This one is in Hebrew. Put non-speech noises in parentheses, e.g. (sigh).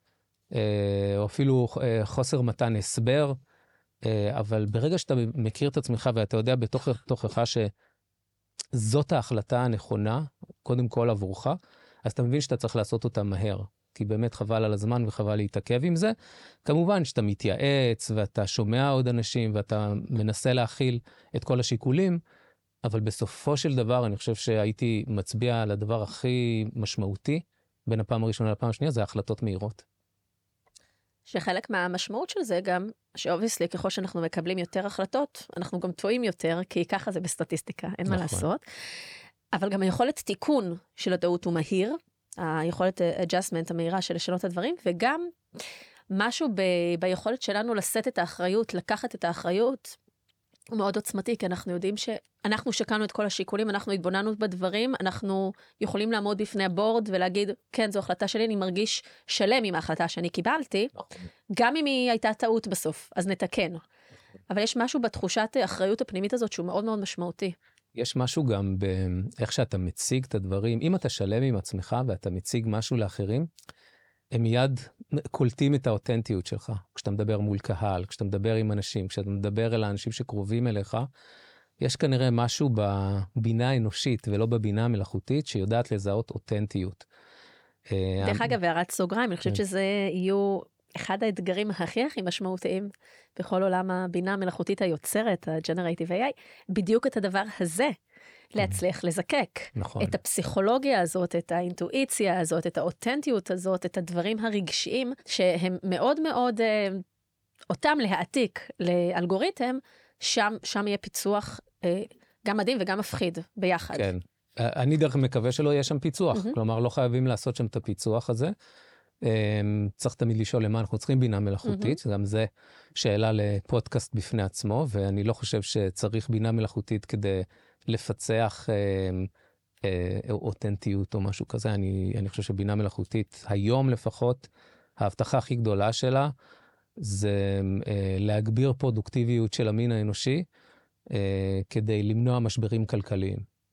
אה, או אפילו אה, חוסר מתן הסבר, אה, אבל ברגע שאתה מכיר את עצמך ואתה יודע בתוכך שזאת ההחלטה הנכונה, קודם כל עבורך, אז אתה מבין שאתה צריך לעשות אותה מהר. כי באמת חבל על הזמן וחבל להתעכב עם זה. כמובן שאתה מתייעץ ואתה שומע עוד אנשים ואתה מנסה להכיל את כל השיקולים, אבל בסופו של דבר אני חושב שהייתי מצביע על הדבר הכי משמעותי בין הפעם הראשונה לפעם השנייה, זה ההחלטות מהירות. שחלק מהמשמעות של זה גם, שאובייסלי, ככל שאנחנו מקבלים יותר החלטות, אנחנו גם טועים יותר, כי ככה זה בסטטיסטיקה, אין נכון. מה לעשות. אבל גם היכולת תיקון של הודעות הוא מהיר. היכולת adjustment, המהירה של לשנות את הדברים, וגם משהו ב- ביכולת שלנו לשאת את האחריות, לקחת את האחריות, הוא מאוד עוצמתי, כי אנחנו יודעים שאנחנו שקענו את כל השיקולים, אנחנו התבוננו בדברים, אנחנו יכולים לעמוד בפני הבורד ולהגיד, כן, זו החלטה שלי, אני מרגיש שלם עם ההחלטה שאני קיבלתי, גם אם היא הייתה טעות בסוף, אז נתקן. (אח) אבל יש משהו בתחושת האחריות הפנימית הזאת שהוא מאוד מאוד משמעותי. יש משהו גם באיך שאתה מציג את הדברים. אם אתה שלם עם עצמך ואתה מציג משהו לאחרים, הם מיד קולטים את האותנטיות שלך. כשאתה מדבר מול קהל, כשאתה מדבר עם אנשים, כשאתה מדבר אל האנשים שקרובים אליך, יש כנראה משהו בבינה האנושית ולא בבינה המלאכותית שיודעת לזהות אותנטיות. דרך אגב, אני... הערת סוגריים, כן. אני חושבת שזה יהיו... אחד האתגרים הכי הכי משמעותיים בכל עולם הבינה המלאכותית היוצרת, ה-Generative AI, בדיוק את הדבר הזה, להצליח לזקק. נכון. את הפסיכולוגיה הזאת, את האינטואיציה הזאת, את האותנטיות הזאת, את הדברים הרגשיים, שהם מאוד מאוד, אותם להעתיק לאלגוריתם, שם, שם יהיה פיצוח גם מדהים וגם מפחיד ביחד. כן. אני דרך מקווה שלא יהיה שם פיצוח, mm-hmm. כלומר לא חייבים לעשות שם את הפיצוח הזה. צריך תמיד לשאול למה אנחנו צריכים בינה מלאכותית, שגם mm-hmm. זה שאלה לפודקאסט בפני עצמו, ואני לא חושב שצריך בינה מלאכותית כדי לפצח אה, אה, אותנטיות או משהו כזה. אני, אני חושב שבינה מלאכותית, היום לפחות, ההבטחה הכי גדולה שלה זה אה, להגביר פרודוקטיביות של המין האנושי אה, כדי למנוע משברים כלכליים.